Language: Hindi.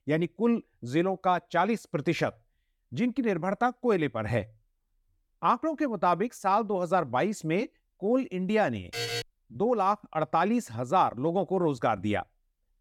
यानी कुल जिलों का 40 प्रतिशत जिनकी निर्भरता कोयले पर है आंकड़ों के मुताबिक साल 2022 में कोल इंडिया ने दो लाख अड़तालीस हजार लोगों को रोजगार दिया